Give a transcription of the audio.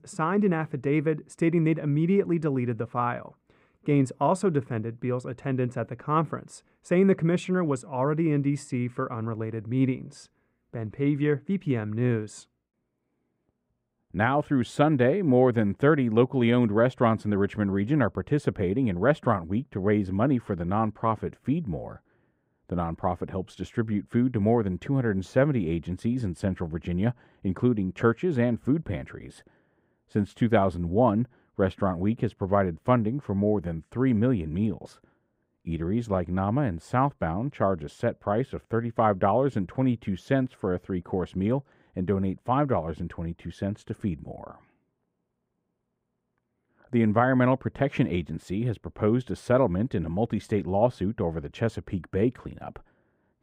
signed an affidavit stating they'd immediately deleted the file. Gaines also defended Beal's attendance at the conference, saying the commissioner was already in DC for unrelated meetings. Ben Pavier, VPM News. Now through Sunday, more than 30 locally owned restaurants in the Richmond region are participating in Restaurant Week to raise money for the nonprofit Feed More. The nonprofit helps distribute food to more than 270 agencies in Central Virginia, including churches and food pantries. Since 2001, Restaurant Week has provided funding for more than 3 million meals. Eateries like NAMA and Southbound charge a set price of $35.22 for a three course meal and donate $5.22 to Feed More. The Environmental Protection Agency has proposed a settlement in a multi state lawsuit over the Chesapeake Bay cleanup.